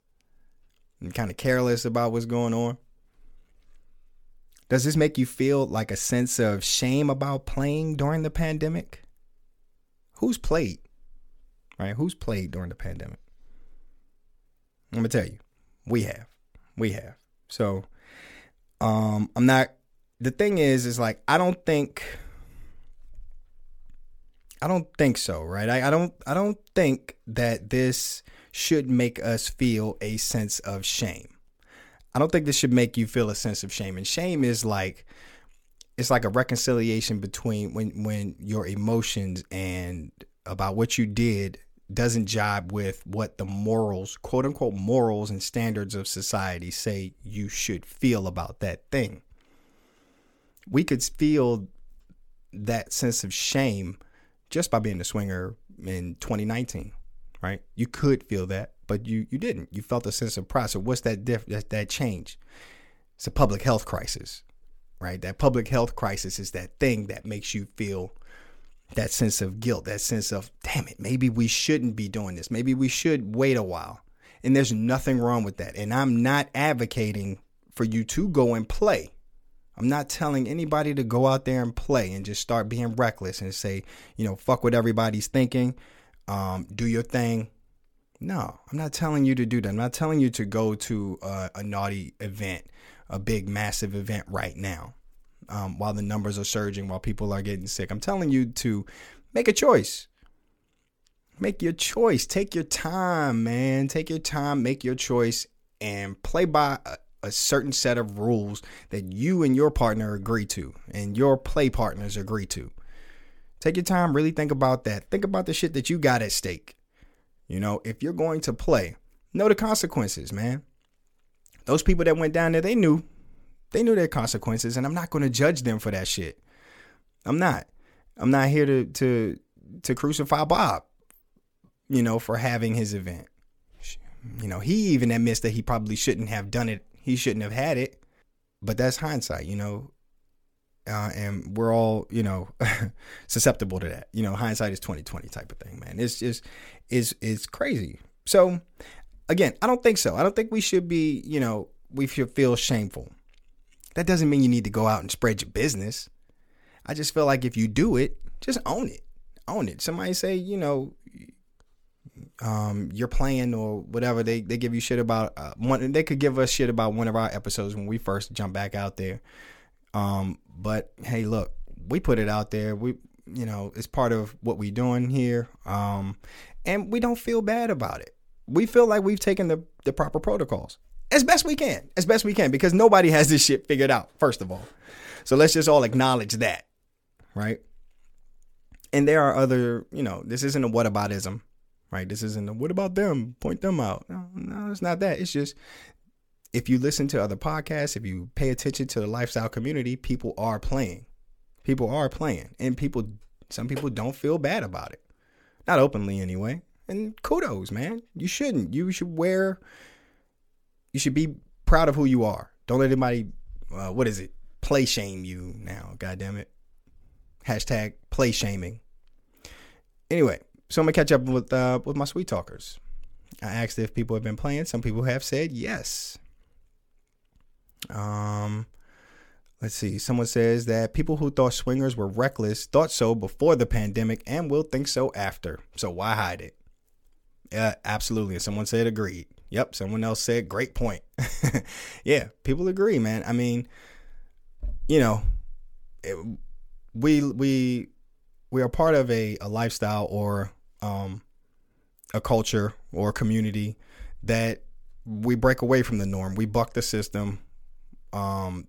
and kind of careless about what's going on. does this make you feel like a sense of shame about playing during the pandemic? who's played? right, who's played during the pandemic? let me tell you, we have. we have. so, um, i'm not the thing is, is like, i don't think, i don't think so, right? i, I don't, i don't think that this, should make us feel a sense of shame i don't think this should make you feel a sense of shame and shame is like it's like a reconciliation between when when your emotions and about what you did doesn't jibe with what the morals quote unquote morals and standards of society say you should feel about that thing we could feel that sense of shame just by being a swinger in 2019 Right. You could feel that. But you, you didn't. You felt a sense of pride. So what's that diff- that That change? It's a public health crisis. Right. That public health crisis is that thing that makes you feel that sense of guilt, that sense of, damn it, maybe we shouldn't be doing this. Maybe we should wait a while. And there's nothing wrong with that. And I'm not advocating for you to go and play. I'm not telling anybody to go out there and play and just start being reckless and say, you know, fuck what everybody's thinking. Um, do your thing. No, I'm not telling you to do that. I'm not telling you to go to a, a naughty event, a big, massive event right now um, while the numbers are surging, while people are getting sick. I'm telling you to make a choice. Make your choice. Take your time, man. Take your time. Make your choice and play by a, a certain set of rules that you and your partner agree to and your play partners agree to. Take your time. Really think about that. Think about the shit that you got at stake. You know, if you're going to play, know the consequences, man. Those people that went down there, they knew they knew their consequences. And I'm not going to judge them for that shit. I'm not. I'm not here to to to crucify Bob, you know, for having his event. You know, he even admits that he probably shouldn't have done it. He shouldn't have had it. But that's hindsight, you know. Uh, and we're all, you know, susceptible to that. You know, hindsight is twenty twenty type of thing, man. It's just, is, it's crazy. So, again, I don't think so. I don't think we should be, you know, we should feel, feel shameful. That doesn't mean you need to go out and spread your business. I just feel like if you do it, just own it, own it. Somebody say, you know, um, your plan or whatever. They they give you shit about. Uh, one, they could give us shit about one of our episodes when we first jump back out there. Um but hey look we put it out there we you know it's part of what we're doing here um and we don't feel bad about it we feel like we've taken the the proper protocols as best we can as best we can because nobody has this shit figured out first of all so let's just all acknowledge that right and there are other you know this isn't a what about ism right this isn't a what about them point them out no it's not that it's just if you listen to other podcasts, if you pay attention to the lifestyle community, people are playing. People are playing, and people—some people don't feel bad about it, not openly, anyway. And kudos, man. You shouldn't. You should wear. You should be proud of who you are. Don't let anybody. Uh, what is it? Play shame you now, damn it. Hashtag play shaming. Anyway, so I'm gonna catch up with uh with my sweet talkers. I asked if people have been playing. Some people have said yes. Um, let's see. Someone says that people who thought swingers were reckless thought so before the pandemic and will think so after. So why hide it? Yeah, absolutely. someone said agreed. yep, someone else said great point. yeah, people agree, man. I mean, you know it, we we we are part of a, a lifestyle or um a culture or community that we break away from the norm, we buck the system. Um,